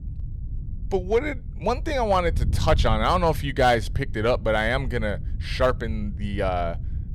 But what it, one thing I wanted to touch on? I don't know if you guys picked it up, but I am gonna sharpen the uh,